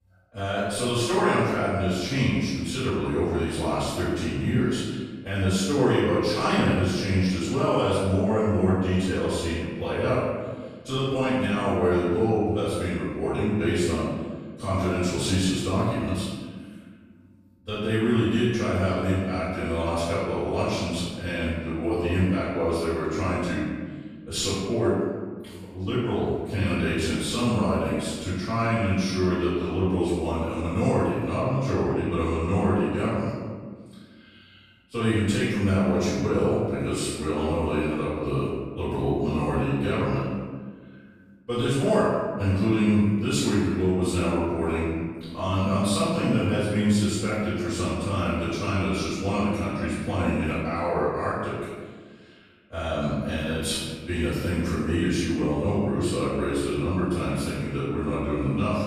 so the story on Fadden has changed considerably over these last thirteen years, and the story about China has changed as well as more and more details seem to play out to the point now where the globe has been reporting based on confidential csis documents that they really did try to have an impact in the last couple of elections and the, what the impact was they were trying to support liberal candidates in some ridings to try and ensure that the liberals won a minority not a majority but a minority government so you can take from that what you will because we all know they ended up with a liberal minority government but there's more, including this week, the Globe is now reporting on, on something that has been suspected for some time that China is just one of the countries playing in our Arctic. Um, and it's been a thing for me, as you well know, Bruce. I've raised it a number of times thinking that we're not doing enough.